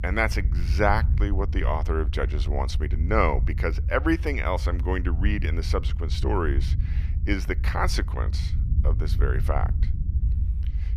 and that's exactly what the author of judges wants me to know, because everything else i'm going to read in the subsequent stories is the consequence of this very fact.